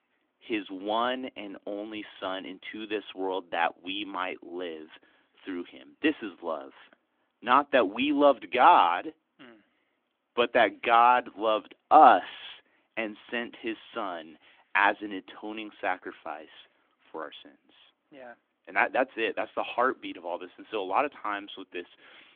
his one and only son into this world that we might live through him this is love not that we loved god mm. but that god loved us and sent his son as an atoning sacrifice for our sins yeah and that, that's it. that's the heartbeat of all this. And so a lot of times with this